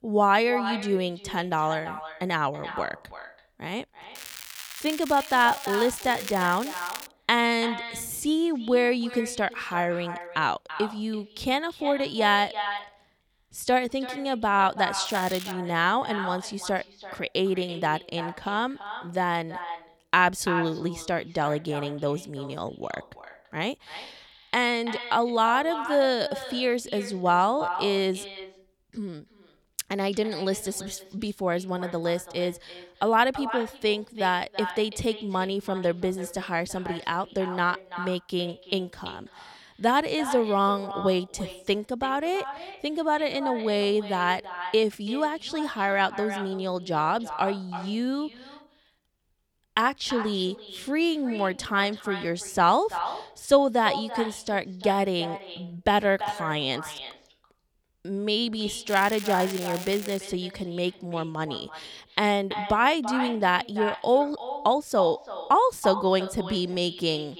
why are you doing ten an hour work? right? Think about that. List that down and see where you can start hiring out. If you can't afford it yet, start thinking about that strategy now and once you start creating that income, then absolutely start delegating those menial work, right? And a lot of the fears as well is and I didn't list this before as one of the list is a lot of people think that if they take money from their business to hire somebody out, they're not making income. That is the wrong way to think about it. Think about it in a way that if you actually hire out those menial jobs, are you actually freeing more time for yourself so that you can start getting better clients? maybe strategizing your business so you can make more money. And by doing that, you're also also going to be making